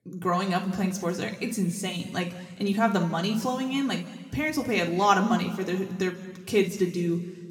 growing up and playing sports there it's insane like and you have the money flowing in like parents will pay a lot of money for their their kids to do